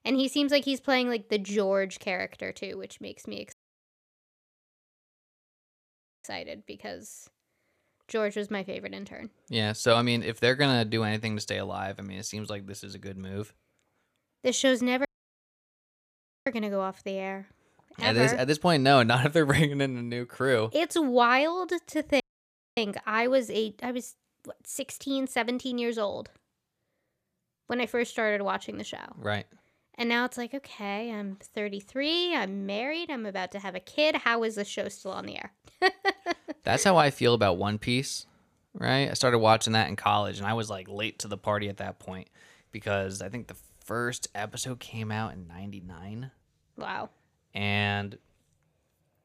And he seems like he's playing like the George character too, which makes me excited because George was my favorite intern. Yeah. So, I mean, if they're going to do anything to stay alive, I mean, it seems like this is a good move. This show's never going to go off the air. Ever. At, this, at this point, no, not if they're bringing in a new crew. It's wild to think I was, a, I was what, 16, 17 years old when I first started watching the show. Right. And now it's like, okay, I'm 33, I'm married, I'm about to have a kid. How is the show still on the air? That's how I feel about One Piece, right? I started watching that in college and I was like late to the party at that point because I think the first episode came out in 99. Wow. And